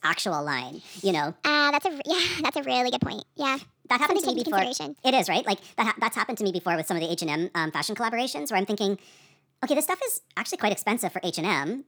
actual line? You know, ah, uh, that's a re- yeah, that's a really good point. Yeah, that happened Something to me before. Into consideration. It is right, like that. Ha- that's happened to me before with some of the H and M um, fashion collaborations, where I'm thinking, okay, this stuff is actually quite expensive for h&m